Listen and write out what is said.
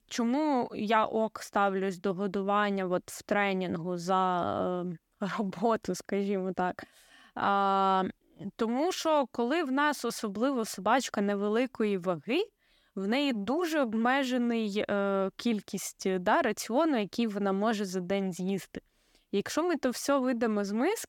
чому я ок ставлюсь до годування от, в тренінгу за е, роботу, скажімо так. Е, тому що коли в нас особливо собачка невеликої ваги, в неї дуже обмежений е, кількість да, раціону, який вона може за день з'їсти. Якщо ми то все видамо з